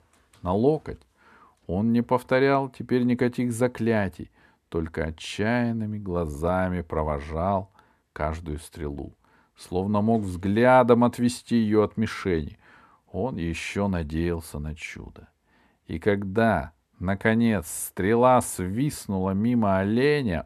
на локоть. Он не повторял теперь никаких заклятий, только отчаянными глазами провожал каждую стрелу, словно мог взглядом отвести ее от мишени. Он еще надеялся на чудо. И когда, наконец, стрела свиснула мимо оленя,